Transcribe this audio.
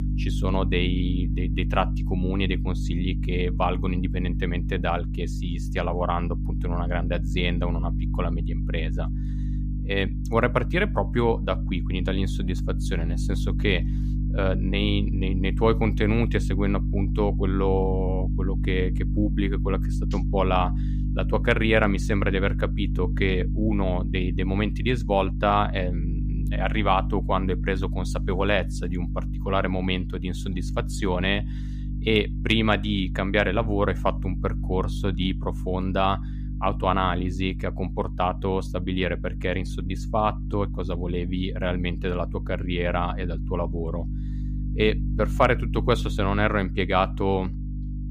ci sono dei, dei, dei tratti comuni e dei consigli che valgono indipendentemente dal che si stia lavorando appunto in una grande azienda o in una piccola media impresa. E vorrei partire proprio da qui, quindi dall'insoddisfazione, nel senso che eh, nei, nei, nei tuoi contenuti, seguendo appunto quello, quello che, che pubblichi, quella che è stata un po' la, la tua carriera, mi sembra di aver capito che uno dei, dei momenti di svolta è, è arrivato quando hai preso consapevolezza di un particolare momento di insoddisfazione e prima di cambiare lavoro hai fatto un percorso di profonda autoanalisi che ha comportato stabilire perché eri insoddisfatto e cosa volevi realmente dalla tua carriera e dal tuo lavoro e per fare tutto questo se non ero impiegato